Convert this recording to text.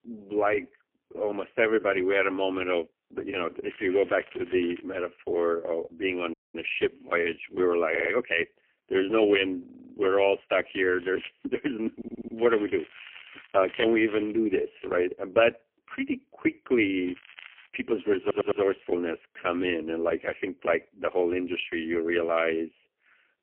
like almost everybody, we had a moment of you know, if you go back to the metaphor of being on a ship voyage, we were like, okay, there's no wind, we're all stuck here. There's there's what do we do? Uh, can we even do this, right? But pretty quickly, people's resourcefulness come in, and like I think like the whole industry, you realize.